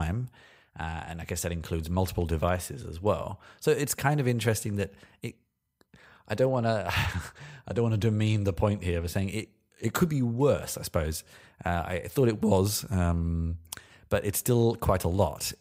uh, and I guess that includes multiple devices as well. So it's kind of interesting that it. I don't want to. I don't want to demean the point here by saying it. It could be worse, I suppose. Uh, I thought it was, um, but it's still quite a lot.